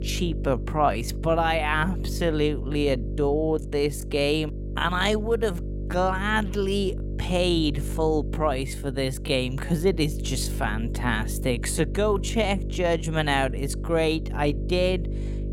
Cheaper price, but I absolutely adored this game, and I would have gladly paid full price for this game because it is just fantastic. So go check Judgment out, it's great. I did